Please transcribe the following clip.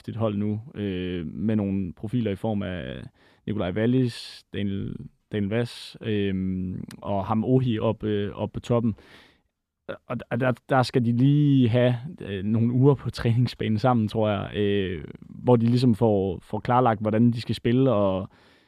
hold nu øh, med nogle profiler i form af Nikolaj Wallis, Daniel, Daniel Vaz, øh, og ham Ohi op, øh, op på toppen. Og der, der skal de lige have øh, nogle uger på træningsbanen sammen, tror jeg, øh, hvor de ligesom får, får klarlagt, hvordan de skal spille og